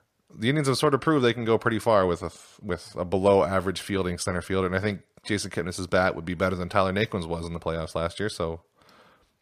The Indians have sort of proved they can go pretty far with a with a below average fielding center fielder and I think Jason Kitness's bat would be better than Tyler Naquin's was in the playoffs last year so